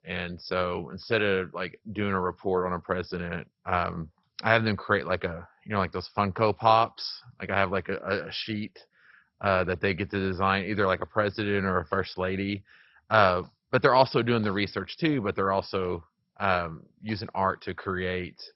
And so instead of like doing a report on a president, um, I have them create like a, you know, like those Funko pops. Like I have like a, a sheet. Uh, that they get to design, either like a president or a first lady. Uh, but they're also doing the research too, but they're also um, using art to create